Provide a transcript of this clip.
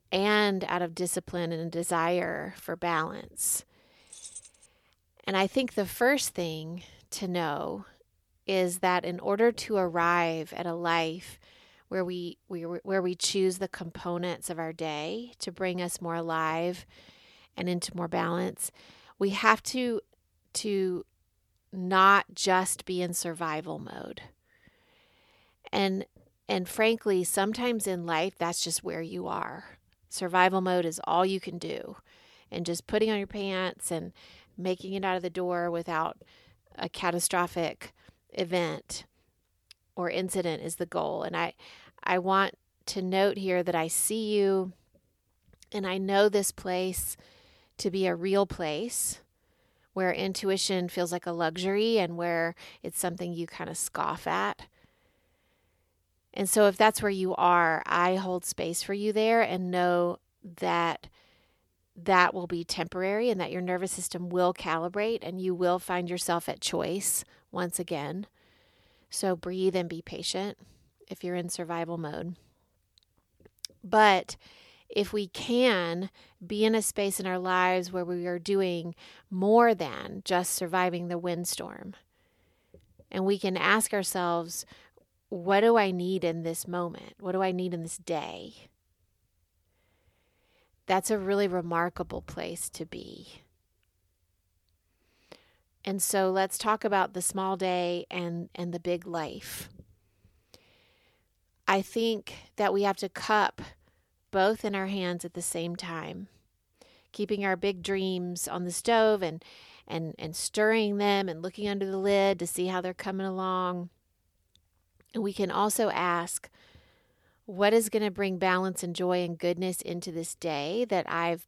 and out of discipline and desire for balance. And I think the first thing to know is that in order to arrive at a life where we, we where we choose the components of our day to bring us more alive and into more balance, we have to to not just be in survival mode. And and frankly, sometimes in life that's just where you are. Survival mode is all you can do and just putting on your pants and making it out of the door without a catastrophic event or incident is the goal. And I I want to note here that I see you and I know this place to be a real place where intuition feels like a luxury and where it's something you kind of scoff at. And so, if that's where you are, I hold space for you there and know that that will be temporary and that your nervous system will calibrate and you will find yourself at choice once again. So, breathe and be patient if you're in survival mode. But if we can be in a space in our lives where we are doing more than just surviving the windstorm, and we can ask ourselves, what do I need in this moment? What do I need in this day? That's a really remarkable place to be. And so let's talk about the small day and, and the big life. I think that we have to cup both in our hands at the same time keeping our big dreams on the stove and, and and stirring them and looking under the lid to see how they're coming along and we can also ask what is going to bring balance and joy and goodness into this day that i've